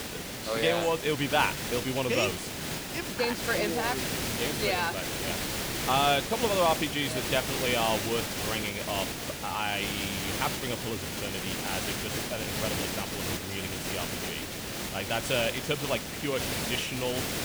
the yeah. game was? It'll be that. It'll be one game, of those games for impact. Games for, or... impact? Games yeah. for impact. Yeah, yeah. Uh, a couple of other oh, RPGs shit. that definitely are worth bringing up. I have to bring up Pillars of Eternity as a, just a, an incredible example of a really good CRPG. Like that's a, in terms of like pure traditional